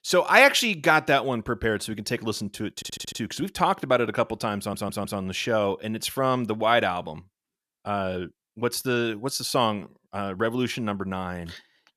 So I actually got that one prepared so we can take a listen to it too because we've talked about it a couple times on the show, and it's from the White album. Uh, what's the What's the song? uh revolution number